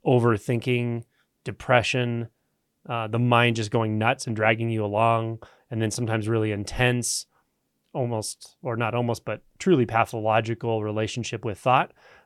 overthinking, depression, uh, the mind just going nuts and dragging you along, and then sometimes really intense, almost or not almost, but truly pathological relationship with thought.